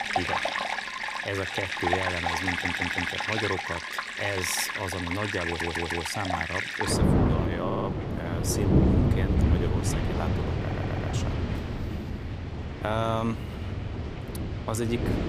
hidak. Ez a kettő jellemez minket, magyarokat, ez az, ami nagyjából számára összefoglalja szimbólumként a Magyarországi látogatását. Az egyik